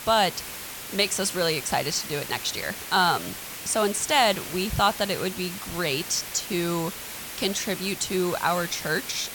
but makes us really excited to do it next year. Um, so instead, we thought that it would be great to. Contribute to our church.